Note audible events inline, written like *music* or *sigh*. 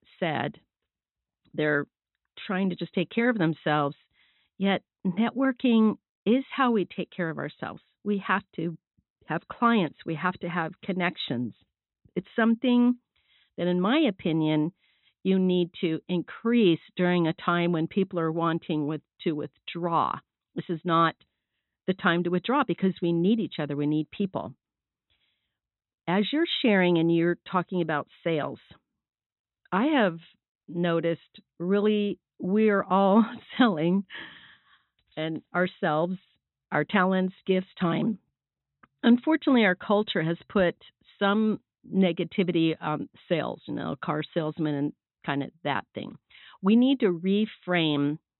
said they're trying to just take care of themselves yet networking is how we take care of ourselves we have to have clients, we have to have connections. It's something that, in my opinion, you need to increase during a time when people are wanting with, to withdraw. This is not the time to withdraw because we need each other, we need people. As you're sharing and you're talking about sales, I have noticed really we're all *laughs* selling and ourselves, our talents, gifts, time. Unfortunately, our culture has put some negativity on sales, you know, car salesman and kind of that thing. We need to reframe